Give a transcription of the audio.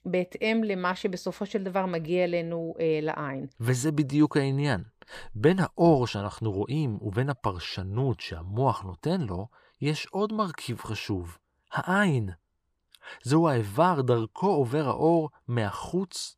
בהתאם למה שבסופו של דבר מגיע אלינו אה, לעין. וזה בדיוק העניין. בין האור שאנחנו רואים ובין הפרשנות שהמוח נותן לו, יש עוד מרכיב חשוב, העין. זהו האיבר דרכו עובר האור מהחוץ.